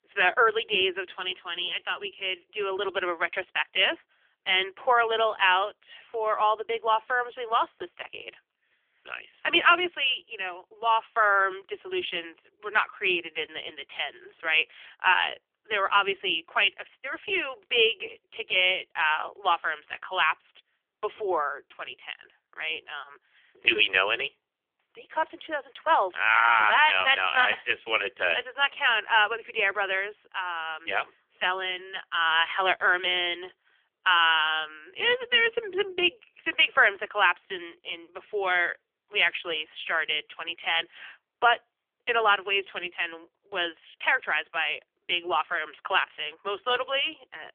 it's the early days of 2020. I thought we could do a little bit of a retrospective and pour a little out for all the big law firms we lost this decade. Nice. I mean, obviously, you know, law firm dissolutions were not created in the in the tens, right? Uh, there were obviously quite a f- there were a few big ticket uh, law firms that collapsed before twenty ten, right? Um Do Ku- we know any? They collapsed in twenty twelve. Ah, so that no, that no, does not, I just wanted to that does not count. Uh but the Hudier Brothers, um Felon, yeah. uh Heller Ehrman, um there's some some big some big firms that collapsed in, in before we actually started twenty ten. But in a lot of ways, 2010 was characterized by big law firms collapsing. Most notably, uh,